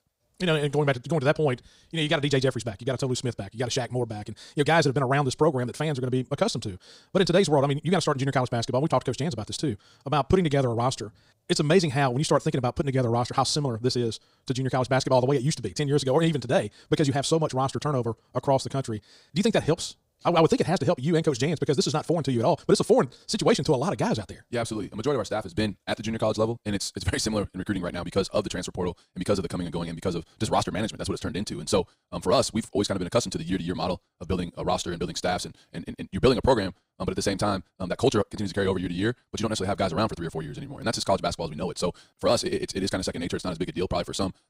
You know, and going back to going to that point, you know, you got a DJ Jeffries back, you got a Tolu Smith back, you got a Shaq Moore back, and you know guys that have been around this program that fans are going to be accustomed to but in today's world i mean you got to start in junior college basketball and we've talked to coach jans about this too about putting together a roster it's amazing how when you start thinking about putting together a roster how similar this is to junior college basketball the way it used to be 10 years ago or even today because you have so much roster turnover across the country do you think that helps I, w- I would think it has to help you and coach Jans because this is not foreign to you at all but it's a foreign situation to a lot of guys out there. yeah, absolutely. a majority of our staff has been at the junior college level and it's it's very similar in recruiting right now because of the transfer portal and because of the coming and going and because of just roster management that's what it's turned into and so um, for us we've always kind of been accustomed to the year-to year model of building a roster and building staffs and and, and, and you're building a program. Um, but at the same time, um, that culture continues to carry over year to year. But you don't necessarily have guys around for three or four years anymore, and that's just college basketball as we know it. So, for us, it it's, it is kind of second nature. It's not as big a deal, probably for some